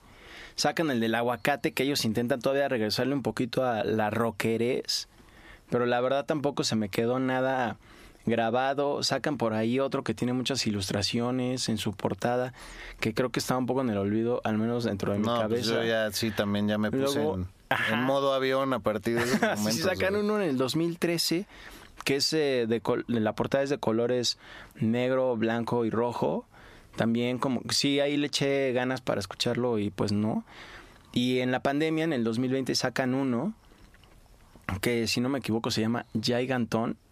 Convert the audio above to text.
Sacan el del aguacate que ellos intentan todavía regresarle un poquito a la roquerez, pero la verdad tampoco se me quedó nada grabado. Sacan por ahí otro que tiene muchas ilustraciones en su portada, que creo que estaba un poco en el olvido, al menos dentro de no, mi pues cabeza. Yo ya, sí, también ya me Luego, puse en, en modo avión a partir de esos momentos, sí, sacan ¿eh? uno en el 2013 que es eh, de col- la portada es de colores negro, blanco y rojo, también como... Sí, ahí le eché ganas para escucharlo y pues no. Y en la pandemia, en el 2020, sacan uno, que si no me equivoco se llama Gigantón,